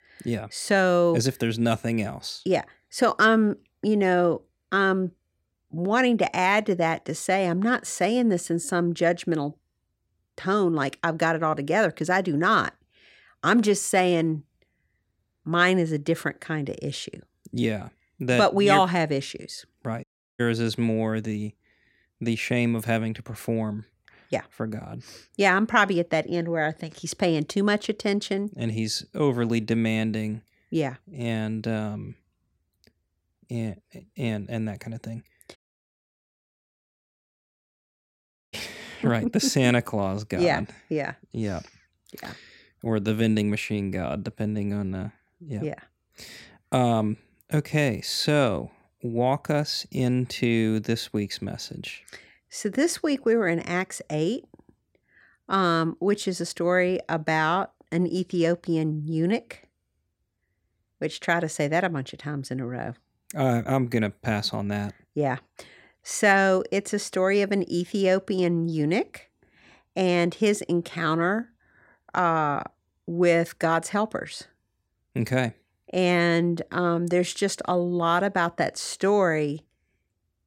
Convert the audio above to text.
yeah, so as if there's nothing else yeah, so um you know I'm um, wanting to add to that to say I'm not saying this in some judgmental tone like I've got it all together because I do not. I'm just saying mine is a different kind of issue, yeah. That but we your, all have issues. Right. yours is more the the shame of having to perform yeah, for God. Yeah, I'm probably at that end where I think he's paying too much attention. And he's overly demanding. Yeah. And um and and, and that kind of thing. Right. right. The Santa Claus God. Yeah. yeah. Yeah. Yeah. Or the vending machine god, depending on the yeah. Yeah. Um Okay, so walk us into this week's message. So this week we were in Acts 8, um, which is a story about an Ethiopian eunuch, which try to say that a bunch of times in a row. Uh, I'm going to pass on that. Yeah. So it's a story of an Ethiopian eunuch and his encounter uh, with God's helpers. Okay. And um, there's just a lot about that story